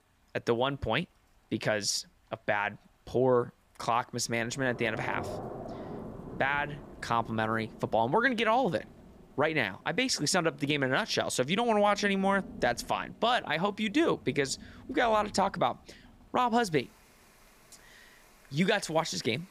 at the one point because of bad, poor clock mismanagement at the end of a half. Bad, complimentary football. And we're going to get all of it right now. I basically summed up the game in a nutshell. So if you don't want to watch anymore, that's fine. But I hope you do because we've got a lot to talk about. Rob Husby, you got to watch this game.